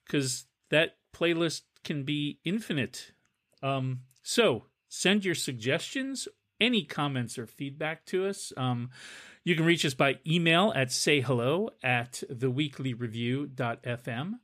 um, that playlist can be infinite. Um, so send your suggestions, any comments, or feedback to us. Um, you can reach us by email at sayhello at theweeklyreview.fm.